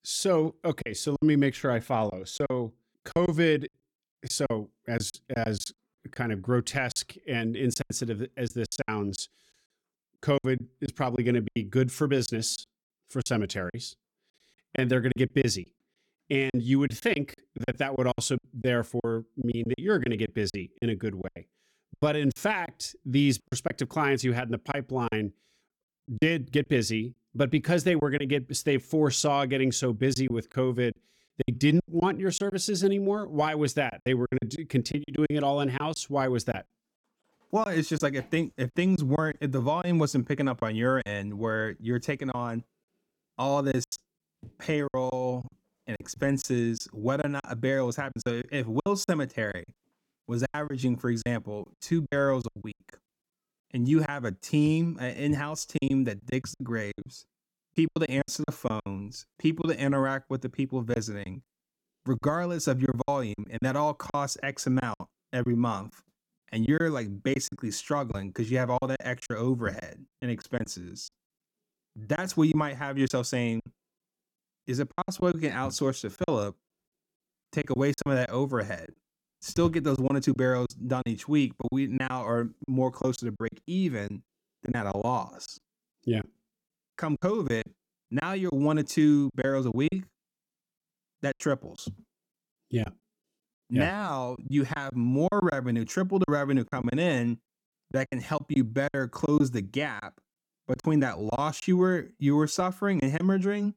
so, okay, so let me make sure I follow. So, COVID so as as kind of grotesque and insensitive as this sounds, COVID is probably going to be good for business for cemeteries and they're going to get busy. And you would think that that would also therefore mean that you're going to get busy in a good way. But in fact, these prospective clients you had in the pipeline did get busy. But because they were going to get, they foresaw getting so busy with COVID, they didn't want your services anymore. Why was that? They were going to continue doing it all in house. Why was that? Well, it's just like if if things weren't, if the volume wasn't picking up on your end, where you're taking on all this payroll and expenses, whether or not a barrel was happening. So, if if Will Cemetery was averaging, for example, two barrels a week. And you have a team, an in house team that digs the graves, people to answer the phones, people to interact with the people visiting, regardless of your volume, and that all costs X amount every month. And you're like basically struggling because you have all that extra overhead and expenses. That's where you might have yourself saying, is it possible we can outsource to Philip, take away some of that overhead? Still get those one or two barrels done each week, but we now are more closer to break even than at a loss. Yeah. Come COVID, now you're one or two barrels a week, that triples. Yeah. yeah. Now you have more revenue, triple the revenue coming in that can help you better close the gap between that loss you were you were suffering and hemorrhaging